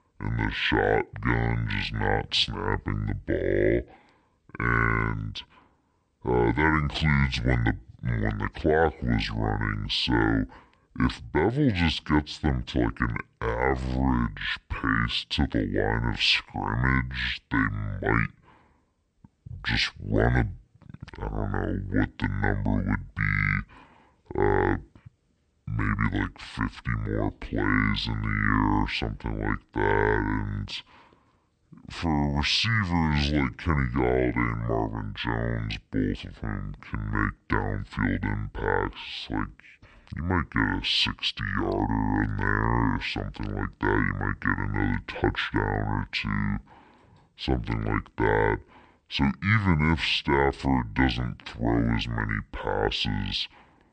in the shotgun just not snapping the ball and uh, that includes when the when the clock was running so if bevel just gets them to like an average pace to the line of scrimmage they might just run a i don't know what the number would be uh, maybe like 50 more plays in the year or something like that. And for receivers like Kenny Galladay and Marvin Jones, both of whom can make downfield impacts, it's like you might get a 60 yarder in there or something like that. You might get another touchdown or two, something like that. So even if Stafford doesn't throw as many passes